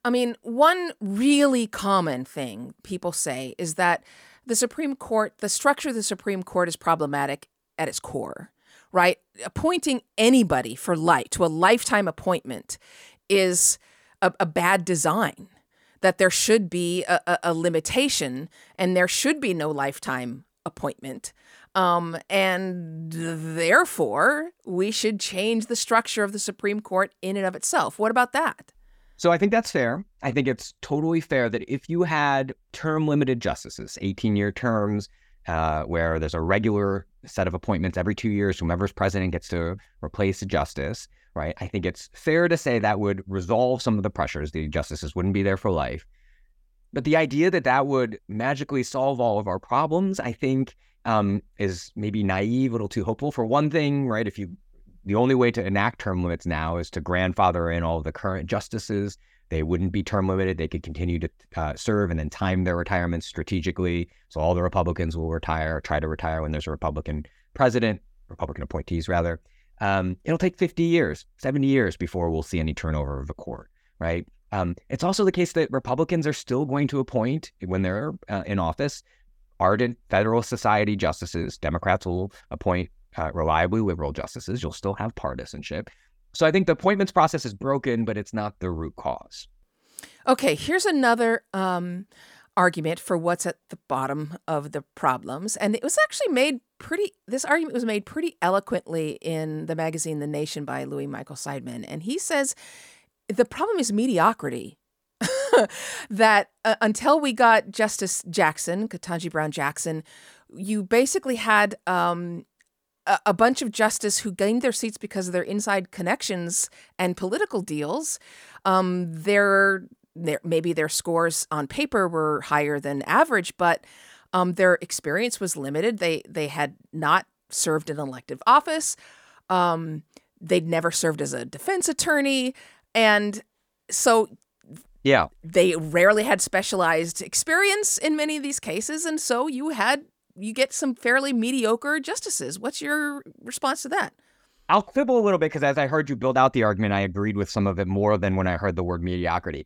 i mean, one really common thing people say is that the supreme court, the structure of the supreme court is problematic at its core. right, appointing anybody for light to a lifetime appointment is a, a bad design. that there should be a, a, a limitation and there should be no lifetime. Appointment. Um, and therefore, we should change the structure of the Supreme Court in and of itself. What about that? So I think that's fair. I think it's totally fair that if you had term limited justices, 18 year terms, uh, where there's a regular set of appointments every two years, whomever's president gets to replace a justice, right? I think it's fair to say that would resolve some of the pressures. The justices wouldn't be there for life but the idea that that would magically solve all of our problems i think um, is maybe naive a little too hopeful for one thing right if you the only way to enact term limits now is to grandfather in all the current justices they wouldn't be term limited they could continue to uh, serve and then time their retirement strategically so all the republicans will retire try to retire when there's a republican president republican appointees rather um, it'll take 50 years 70 years before we'll see any turnover of the court right um, it's also the case that Republicans are still going to appoint, when they're uh, in office, ardent federal society justices. Democrats will appoint uh, reliably liberal justices. You'll still have partisanship. So I think the appointments process is broken, but it's not the root cause. Okay, here's another um, argument for what's at the bottom of the problems. And it was actually made pretty – this argument was made pretty eloquently in the magazine The Nation by Louis Michael Seidman. And he says – the problem is mediocrity. that uh, until we got Justice Jackson, Ketanji Brown Jackson, you basically had um, a-, a bunch of justices who gained their seats because of their inside connections and political deals. Um, their, their maybe their scores on paper were higher than average, but um, their experience was limited. They they had not served in an elective office. Um, they'd never served as a defense attorney and so yeah they rarely had specialized experience in many of these cases and so you had you get some fairly mediocre justices what's your response to that i'll quibble a little bit because as i heard you build out the argument i agreed with some of it more than when i heard the word mediocrity